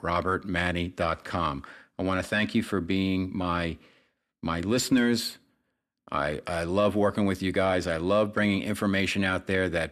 robertmaddy.com i want to thank you for being my my listeners I, I love working with you guys i love bringing information out there that